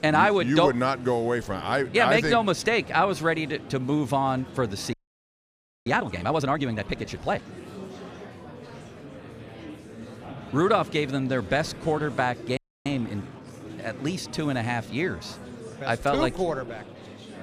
and I would, you would not go away from. I yeah, I make think, no mistake. I was ready to, to move on for the Seattle game. I wasn't arguing that Pickett should play. Rudolph gave them their best quarterback game in at least two and a half years. Best I felt two like quarterback game.